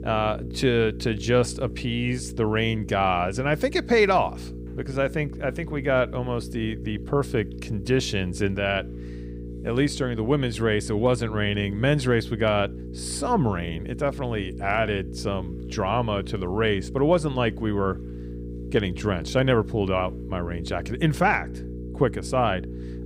to to just appease the rain gods, and I think it paid off because I think I think we got almost the, the perfect conditions in that. At least during the women's race, it wasn't raining. Men's race, we got some rain. It definitely added some drama to the race, but it wasn't like we were. Getting drenched. I never pulled out my rain jacket. In fact, quick aside,